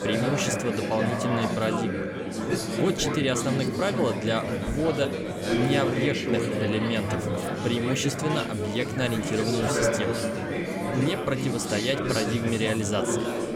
преимущества дополнительной парадигмы. Вот четыре основных правила для ввода необъектных элементов в преимущественно объектно-ориентированную систему. Не противостоять парадигме реализации.